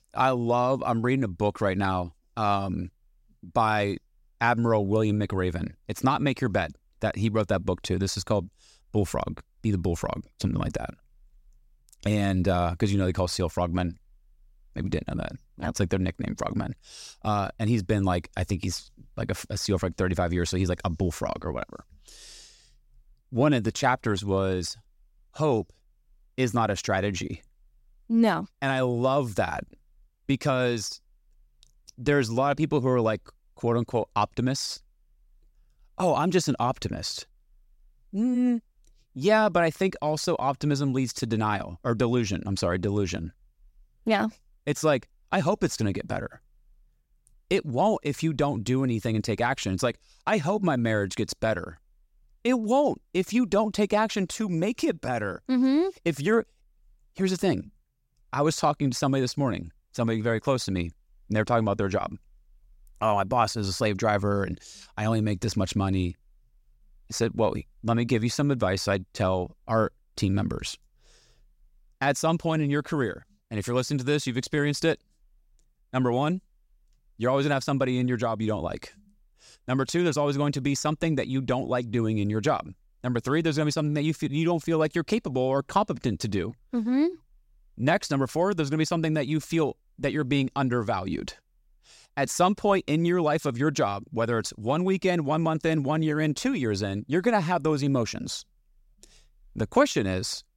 i love i'm reading a book right now um by admiral william mcraven it's not make your Bed that he wrote that book too this is called bullfrog be the bullfrog something like that and uh because you know they call seal frogmen maybe didn't know that that's like their nickname frogmen uh and he's been like i think he's like a, a seal frog like 35 years so he's like a bullfrog or whatever one of the chapters was, Hope is not a strategy. No. And I love that because there's a lot of people who are like, quote unquote, optimists. Oh, I'm just an optimist. Mm-hmm. Yeah, but I think also optimism leads to denial or delusion. I'm sorry, delusion. Yeah. It's like, I hope it's going to get better. It won't if you don't do anything and take action. It's like, I hope my marriage gets better it won't if you don't take action to make it better mm-hmm. if you're here's the thing i was talking to somebody this morning somebody very close to me and they were talking about their job oh my boss is a slave driver and i only make this much money he said well let me give you some advice i'd tell our team members at some point in your career and if you're listening to this you've experienced it number one you're always going to have somebody in your job you don't like Number two, there's always going to be something that you don't like doing in your job. Number three, there's going to be something that you fe- you don't feel like you're capable or competent to do. Mm-hmm. Next, number four, there's going to be something that you feel that you're being undervalued. At some point in your life of your job, whether it's one weekend, one month in, one year in, two years in, you're going to have those emotions. The question is,